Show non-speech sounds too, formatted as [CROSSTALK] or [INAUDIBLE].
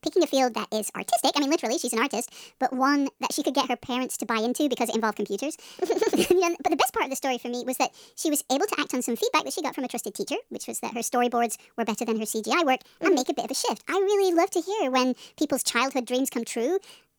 picking a field that is artistic. I mean, literally, she's an artist, but one that she could get her parents to buy into because it involved computers. [LAUGHS] [LAUGHS] you know, but the best part of the story for me was that she was able to act on some feedback that she got from a trusted teacher, which was that her storyboards were better than her CGI work mm-hmm. and make a bit of a shift. I really love to hear when people's childhood dreams come true